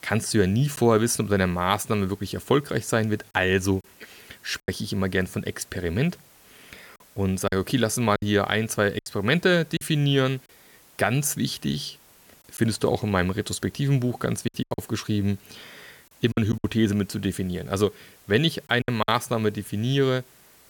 Kannst du ja nie vorher wissen, ob deine Maßnahme wirklich erfolgreich sein wird. Also spreche ich immer gern von Experiment und sage, okay, lass uns mal hier ein, zwei Experimente definieren. Ganz wichtig, findest du auch in meinem retrospektiven Buch ganz wichtig aufgeschrieben, immer eine Hypothese mit zu definieren. Also wenn ich eine Maßnahme definiere,